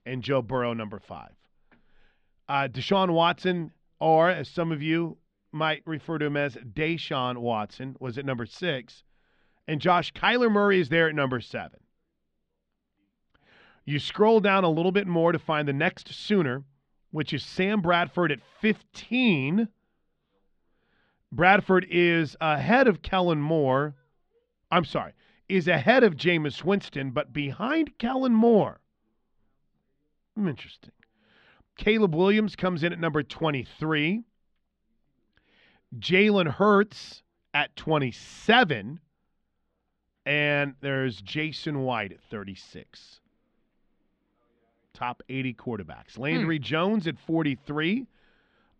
and Joe Burrow, number five. Uh, Deshaun Watson, or as some of you might refer to him as Deshaun Watson, was at number six. And Josh Kyler Murray is there at number seven. You scroll down a little bit more to find the next sooner, which is Sam Bradford at fifteen. Bradford is ahead of Kellen Moore. I'm sorry. Is ahead of Jameis Winston, but behind Kellen Moore. Interesting. Caleb Williams comes in at number twenty three. Jalen Hurts at twenty seven. And there's Jason White at thirty six. Top 80 quarterbacks. Landry hmm. Jones at 43.